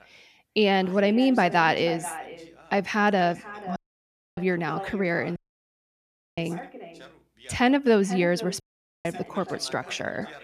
And what I mean by that is I've had a what 12 year now career in marketing. 10 of those years were spent inside of the corporate structure,